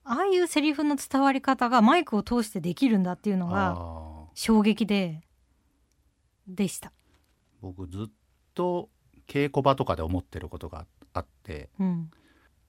ああいうセリフの伝わり方がマイクを通してできるんだっていうのが衝撃ででした僕ずっと稽古場とかで思ってることがあって